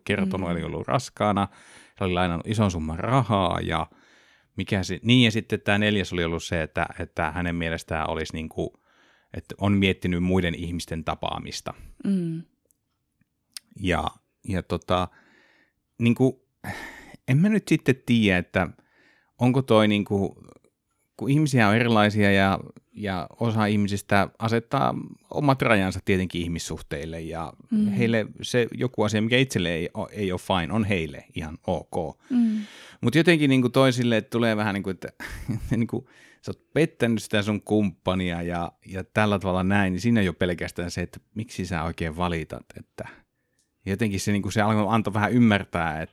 kertonut, oli mm-hmm. ollut raskaana, se oli lainannut ison summan rahaa ja mikä se, niin ja sitten tämä neljäs oli ollut se, että, että hänen mielestään olisi niin kuin että on miettinyt muiden ihmisten tapaamista. Mm. Ja, ja tota, niin kuin, en mä nyt sitten tiedä, että onko toi niin kuin, kun ihmisiä on erilaisia, ja, ja osa ihmisistä asettaa omat rajansa tietenkin ihmissuhteille, ja mm. heille se joku asia, mikä itselle ei, ei ole fine, on heille ihan ok. Mm. Mutta jotenkin niin toisille tulee vähän niin kuin, että niin kuin, Sä oot pettänyt sitä sun kumppania ja, ja tällä tavalla näin, niin siinä ei ole pelkästään se, että miksi sä oikein valitat. Että. Jotenkin se, niin se antoi vähän ymmärtää,